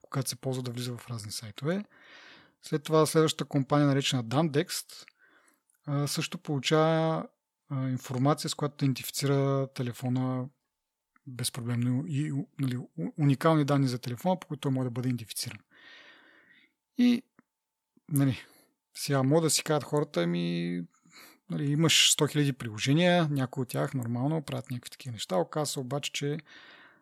когато се ползва да влиза в разни сайтове. След това следващата компания, наречена DamDex, също получава информация, с която да идентифицира телефона без проблем, и нали, уникални данни за телефона, по които той може да бъде идентифициран. И нали, сега мога да си кажат хората, ми, нали, имаш 100 000 приложения, някои от тях нормално правят някакви такива неща, оказва обаче, че